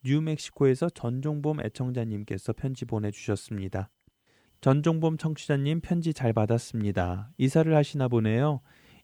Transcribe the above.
뉴멕시코에서 전종범 애청자 님께서 편지 보내주셨습니다. 전종범 청취자 님 편지 잘 받았습니다. 이사를 하시나 보네요.